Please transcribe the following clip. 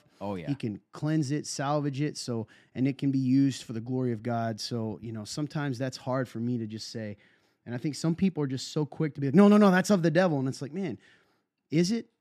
oh yeah he can cleanse it salvage it so and it can be used for the glory of god so you know sometimes that's hard for me to just say and i think some people are just so quick to be like no no no that's of the devil and it's like man is it